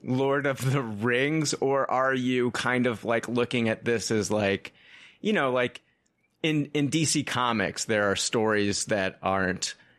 Lord of the Rings, or are you kind of like looking at this as like? you know like in in d c comics there are stories that aren't